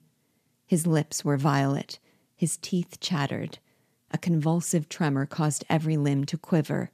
his lips were violet his teeth chattered. A convulsive tremor caused every limb to quiver,